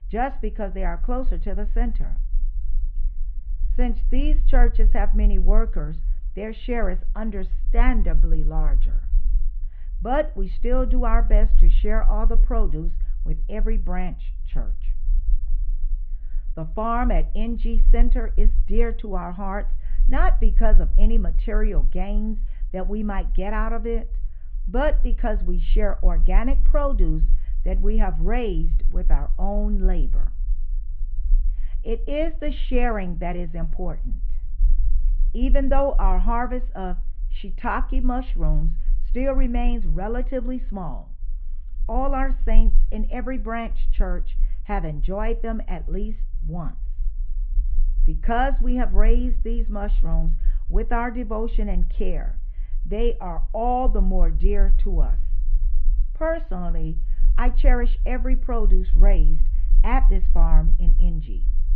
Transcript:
just because they are closer to the center. Since these churches have many workers, their share is understandably larger. But we still do our best to share all the produce with every branch church. The farm at NG Center is dear to our hearts, not because of any material gains that we might get out of it, but because we share organic produce that we have raised with our own labor. It is the sharing that is important. Even though our harvest of shiitake mushrooms still remains relatively small. All our saints in every branch church have enjoyed them at least once. Because we have raised these mushrooms with our devotion and care, they are all the more dear to us. Personally, I cherish every produce raised at this farm in Engie.